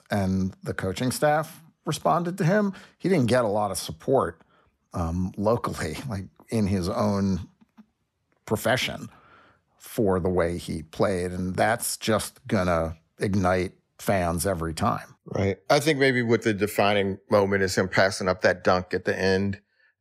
and the coaching staff responded to him? He didn't get a lot of support um, locally, like in his own profession. For the way he played, and that's just gonna ignite fans every time, right? I think maybe with the defining moment is him passing up that dunk at the end